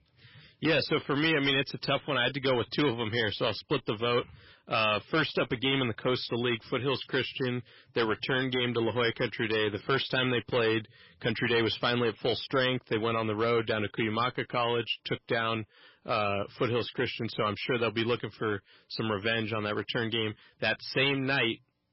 Yeah. So for me, I mean, it's a tough one. I had to go with two of them here. So I'll split the vote. Uh, first up, a game in the Coastal League: Foothills Christian, their return game to La Jolla Country Day. The first time they played Country Day was finally at full strength. They went on the road down to Cuyamaca College, took down uh Foothills Christian, so I'm sure they'll be looking for some revenge on that return game. That same night,